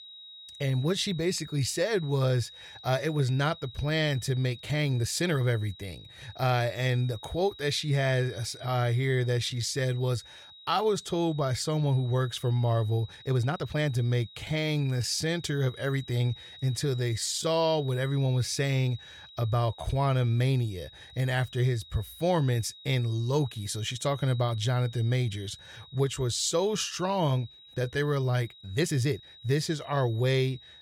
and what she basically said was, uh, it was not the plan to make Kang the center of everything. Uh, and the quote that she has uh, here that she said was, "I was told by someone who works for Marvel, it was not the plan to make Kang the center of everything until they saw what everyone was saying about Quantum Mania, and after his performance in Loki." So she's talking about Jonathan Majors, which was so strong that they were like this is it this is our way